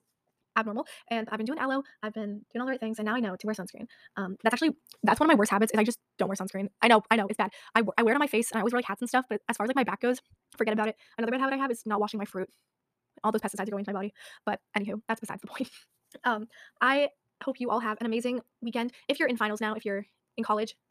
abnormal. And I've been doing aloe. I've been doing all the right things, and now I know to wear sunscreen. Um, that's actually that's one of my worst habits. Is I just don't wear sunscreen. I know, I know, it's bad. I wo- I wear it on my face, and I always wear like hats and stuff. But it, as far as like my back goes, forget about it. Another bad habit I have is not washing my fruit. All those pesticides are going into my body, but anywho, that's besides the point. Um, I hope you all have an amazing weekend. If you're in finals now, if you're in college,